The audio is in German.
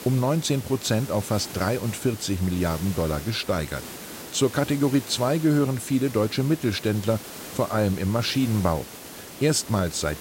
um 19 Prozent auf fast 43 Milliarden Dollar gesteigert. Zur Kategorie 2 gehören viele deutsche Mittelständler, vor allem im Maschinenbau. Erstmals seit